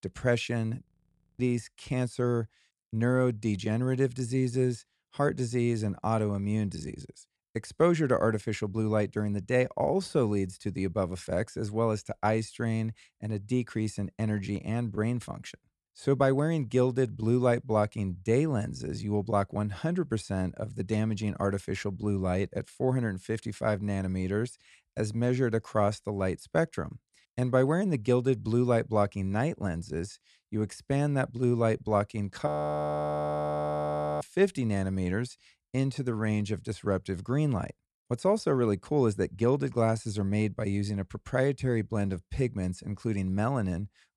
depression, diabetes, cancer, neurodegenerative diseases, heart disease, and autoimmune diseases. Exposure to artificial blue light during the day also leads to the above effects, as well as to eye strain and a decrease in energy and brain function. So, by wearing gilded blue light blocking day lenses, you will block 100% of the damaging artificial blue light at 455 nanometers as measured across the light spectrum. And by wearing the gilded blue light blocking night lenses, you expand that blue light blocking coverage 550 nanometers into the range of disruptive green light. What's also really cool is that gilded glasses are made by using a proprietary blend of pigments, including melanin,